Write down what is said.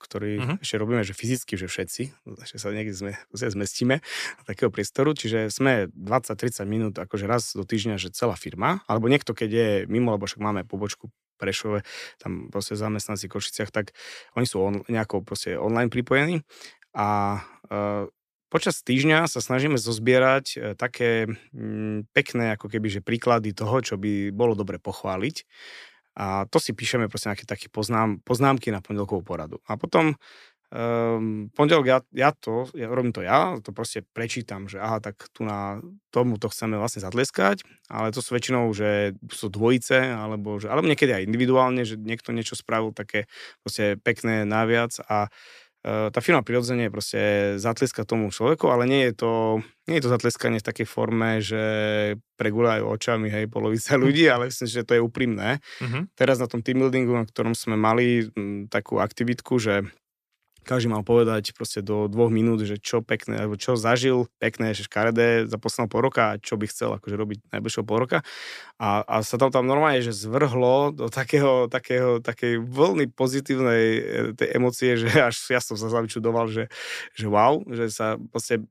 ktorý uh-huh. ešte robíme, že fyzicky, že všetci, že sa niekde sme, zmestíme a takého priestoru, čiže sme 20-30 minút, akože raz do týždňa, že celá firma, alebo niekto, keď je mimo, alebo však máme pobočku. Prešové, tam proste zamestnanci v Košiciach, tak oni sú on, nejako proste online pripojení. A e, počas týždňa sa snažíme zozbierať e, také m, pekné ako keby, že príklady toho, čo by bolo dobre pochváliť. A to si píšeme proste nejaké také poznám, poznámky na pondelkovú poradu. A potom Um, Pondelok, ja, ja to, ja robím to ja, to proste prečítam, že aha, tak tu na tomu to chceme vlastne zatleskať, ale to s väčšinou, že sú dvojice, alebo, že, alebo niekedy aj individuálne, že niekto niečo spravil také proste pekné naviac a uh, tá firma Prirodzenie proste zatleska tomu človeku, ale nie je to, to zatleskanie v takej forme, že pregulajú očami polovica ľudí, ale myslím, že to je úprimné. Teraz na tom team buildingu, na ktorom sme mali mh, takú aktivitku, že každý mal povedať proste do dvoch minút, že čo pekné, alebo čo zažil pekné, že škaredé za poslednú pol roka a čo by chcel akože robiť najbližšieho pol roka. A, a, sa tam tam normálne, že zvrhlo do takého, takého, takej veľmi pozitívnej tej emócie, že až ja som sa zavičudoval, že, že wow, že sa proste